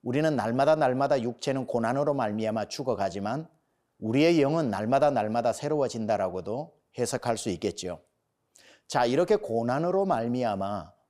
우리는 날마다 날마다 육체는 고난으로 말미암아 죽어 가지만 우리의 영은 날마다 날마다 새로워진다라고도 해석할 수 있겠죠. 자, 이렇게 고난으로 말미암아